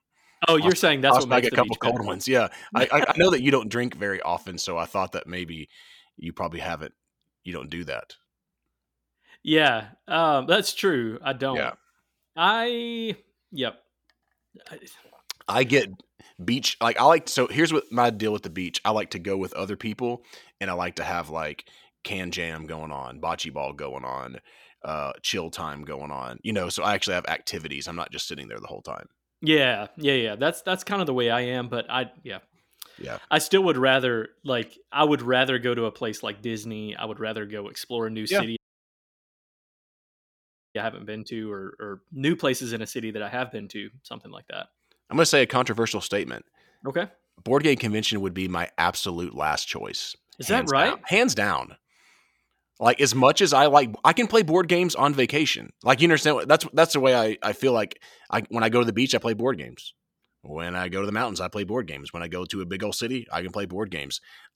Oh, wash, you're saying that's wash, what makes I the get a couple cold ones. Yeah, I, I know that you don't drink very often, so I thought that maybe you probably haven't. You don't do that. Yeah, um, that's true. I don't. Yeah, I. Yep. I get beach like I like. So here's what my deal with the beach: I like to go with other people, and I like to have like. Can jam going on, bocce ball going on, uh, chill time going on. You know, so I actually have activities. I'm not just sitting there the whole time. Yeah, yeah, yeah. That's that's kind of the way I am. But I, yeah, yeah. I still would rather like. I would rather go to a place like Disney. I would rather go explore a new yeah. city I haven't been to, or or new places in a city that I have been to, something like that. I'm gonna say a controversial statement. Okay, a board game convention would be my absolute last choice. Is Hands that right? Hands down. Like as much as I like, I can play board games on vacation. Like you understand, that's that's the way I I feel like. I when I go to the beach, I play board games. When I go to the mountains, I play board games. When I go to a big old city, I can play board games.